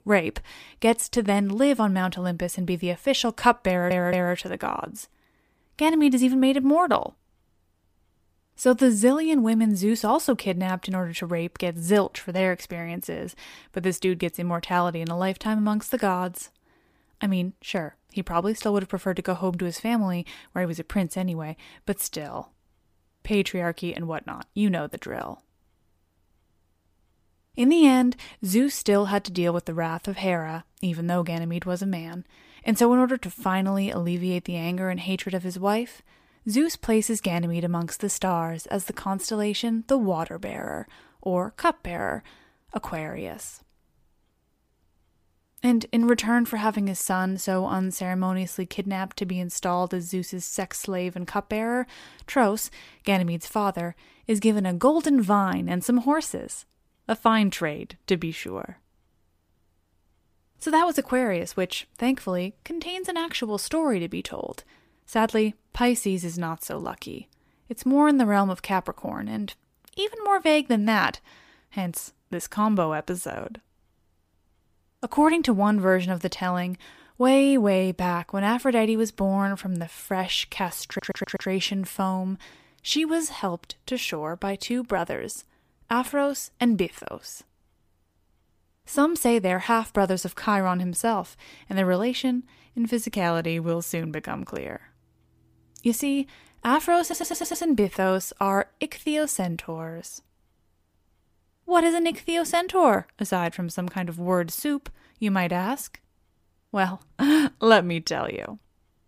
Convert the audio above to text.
rape, gets to then live on Mount Olympus and be the official cupbearer to the gods. Ganymede is even made immortal. So, the zillion women Zeus also kidnapped in order to rape get zilch for their experiences, but this dude gets immortality in a lifetime amongst the gods. I mean, sure, he probably still would have preferred to go home to his family, where he was a prince anyway, but still. Patriarchy and whatnot, you know the drill. In the end, Zeus still had to deal with the wrath of Hera, even though Ganymede was a man, and so, in order to finally alleviate the anger and hatred of his wife, Zeus places Ganymede amongst the stars as the constellation the water bearer, or cup bearer, Aquarius. And in return for having his son so unceremoniously kidnapped to be installed as Zeus's sex slave and cup bearer, Tros, Ganymede's father, is given a golden vine and some horses. A fine trade, to be sure. So that was Aquarius, which, thankfully, contains an actual story to be told sadly pisces is not so lucky it's more in the realm of capricorn and even more vague than that hence this combo episode according to one version of the telling way way back when aphrodite was born from the fresh castration foam she was helped to shore by two brothers aphros and bithos some say they're half brothers of chiron himself and their relation in physicality will soon become clear you see, Afros and Bithos are ichthyocentaurs. What is an ichthyocentaur, aside from some kind of word soup, you might ask? Well, let me tell you.